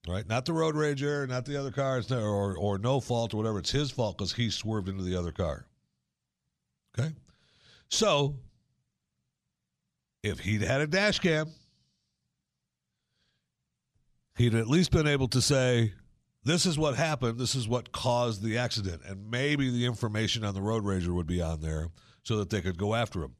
right not the road rager not the other cars or, or, or no fault or whatever it's his fault cuz he swerved into the other car okay so if he'd had a dash cam he'd at least been able to say this is what happened. This is what caused the accident and maybe the information on the road rager would be on there so that they could go after him.